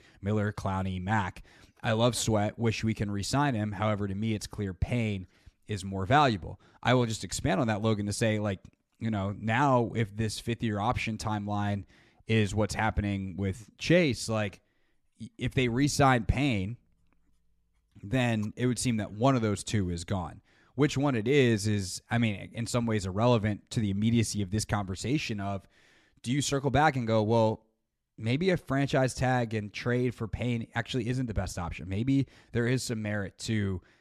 Miller, Clowney, Mac. I love Sweat, wish we can resign him. However, to me, it's clear Payne is more valuable. I will just expand on that, Logan, to say, like, you know, now if this fifth year option timeline is what's happening with Chase, like if they re sign Payne, then it would seem that one of those two is gone. Which one it is is I mean in some ways irrelevant to the immediacy of this conversation of do you circle back and go, Well Maybe a franchise tag and trade for Pain actually isn't the best option. Maybe there is some merit to